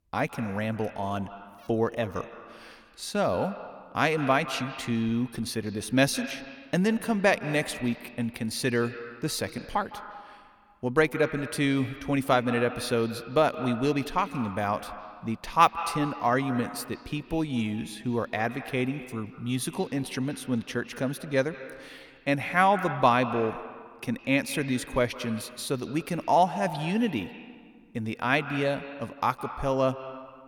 I can ramble on forever. So. I invite you to consider this message and then come back next week and consider the second part. We'll break it up into two 25 minute episodes, but we will be talking about the top 10 arguments that people use who are advocating for musical instruments when the church comes together and how the Bible can answer these questions so that we can all have unity in the idea of a cappella